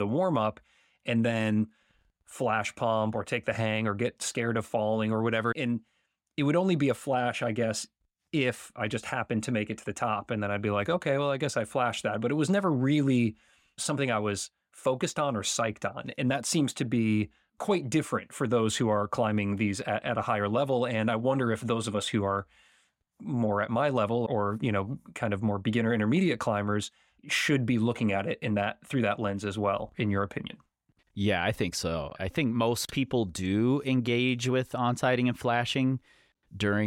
the warm-up and then flash pump or take the hang or get scared of falling or whatever. And it would only be a flash, I guess, if I just happened to make it to the top. And then I'd be like, okay, well, I guess I flashed that. But it was never really something I was focused on or psyched on. And that seems to be quite different for those who are climbing these at, at a higher level. And I wonder if those of us who are more at my level or, you know, kind of more beginner intermediate climbers should be looking at it in that through that lens as well, in your opinion. Yeah, I think so. I think most people do engage with onsighting and flashing